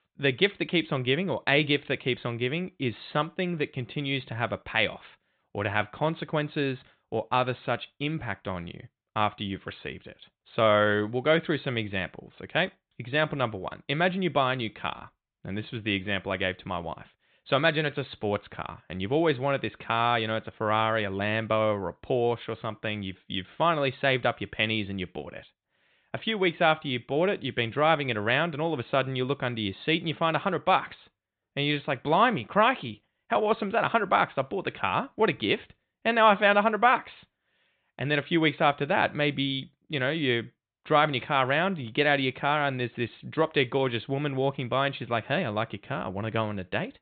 The gift that keeps on giving, or a gift that keeps on giving, is something that continues to have a payoff or to have consequences or other such impact on you after you've received it. So we'll go through some examples, okay? Example number one. Imagine you buy a new car. And this was the example I gave to my wife. So imagine it's a sports car and you've always wanted this car. You know, it's a Ferrari, a Lambo, or a Porsche or something. You've you've finally saved up your pennies and you bought it. A few weeks after you bought it, you've been driving it around and all of a sudden you look under your seat and you find a hundred bucks. And you're just like, Blimey, Crikey, how awesome is that? A hundred bucks. I bought the car. What a gift. And now I found a hundred bucks. And then a few weeks after that, maybe, you know, you Driving your car around, you get out of your car, and there's this drop dead gorgeous woman walking by, and she's like, Hey, I like your car. I want to go on a date.